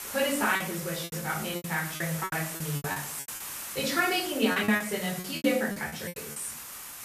put aside his wishes about manufacturing products in the US. They try making the IMAX in a few different countries.